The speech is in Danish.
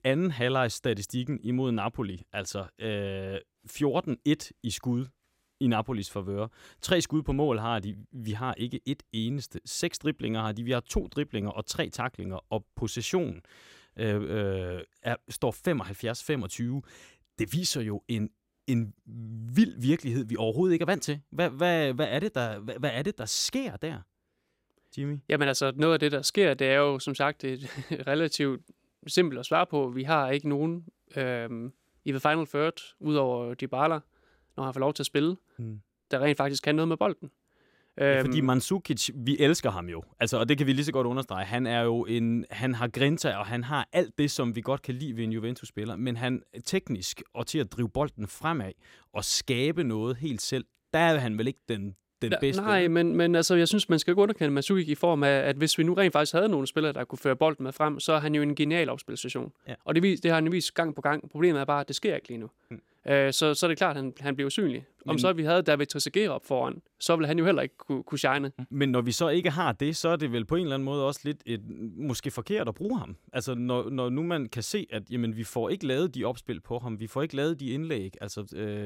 anden statistikken imod Napoli. Altså, øh, 14-1 i skud i Napolis forvøre. Tre skud på mål har de. Vi har ikke et eneste. Seks driblinger har de. Vi har to driblinger og tre taklinger. Og positionen øh, øh, står 75-25. Det viser jo en en vild virkelighed, vi overhovedet ikke er vant til. Hvad h- h- h- er, h- h- er det, der sker der? Jimmy? Jamen altså, noget af det, der sker, det er jo som sagt et relativt simpelt at svare på. Vi har ikke nogen øhm, i The Final Third, udover Dybala, når han får lov til at spille, hmm. der rent faktisk kan noget med bolden. Ja, fordi Mansukic, vi elsker ham jo. Altså, og det kan vi lige så godt understrege. Han, er jo en, han har grinta, og han har alt det, som vi godt kan lide ved en Juventus-spiller. Men han teknisk, og til at drive bolden fremad, og skabe noget helt selv, der er han vel ikke den, den ja, bedste. Nej, men, men altså, jeg synes, man skal ikke underkende Mansukic i form af, at hvis vi nu rent faktisk havde nogle spillere, der kunne føre bolden med frem, så er han jo en genial opspillestation. Ja. Og det, det har han vist gang på gang. Problemet er bare, at det sker ikke lige nu. Hmm. Så, så er det klart, at han, han bliver usynlig. Om Men. så vi havde David Trissager op foran, så ville han jo heller ikke kunne, kunne shine. Men når vi så ikke har det, så er det vel på en eller anden måde også lidt, et, måske forkert at bruge ham. Altså når, når nu man kan se, at jamen, vi får ikke lavet de opspil på ham, vi får ikke lavet de indlæg, altså øh,